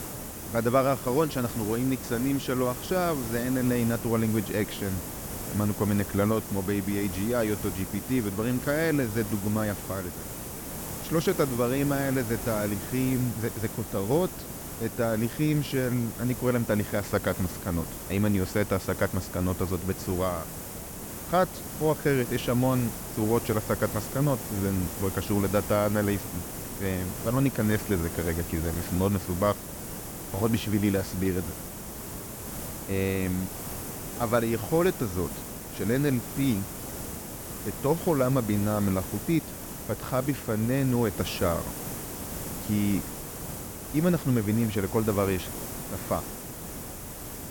והדבר האחרון שאנחנו רואים ניצנים שלו עכשיו זה NLA Natural Language Action. שמענו כל מיני קללות כמו ב-ABIGI, אותו GPT ודברים כאלה, זה דוגמה יפה לזה. שלושת הדברים האלה זה תהליכים, זה, זה כותרות, זה תהליכים של, אני קורא להם תהליכי הסקת מסקנות. האם אני עושה את ההסקת מסקנות הזאת בצורה אחת או אחרת? יש המון צורות של הסקת מסקנות, זה כבר קשור לדאטה אנליסט, אבל לא ניכנס לזה כרגע כי זה מאוד מסובך. לפחות בשבילי להסביר את זה. אבל היכולת הזאת של NLP בתוך עולם הבינה המלאכותית פתחה בפנינו את השאר. כי אם אנחנו מבינים שלכל דבר יש שפה,